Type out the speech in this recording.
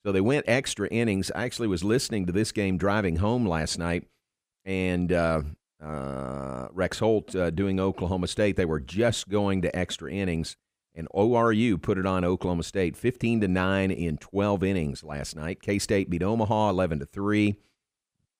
so they went extra innings. I actually was listening to this game driving home last night, and uh, uh, Rex Holt uh, doing Oklahoma State. They were just going to extra innings. And ORU put it on Oklahoma State, 15 to nine in 12 innings last night. K State beat Omaha, 11 to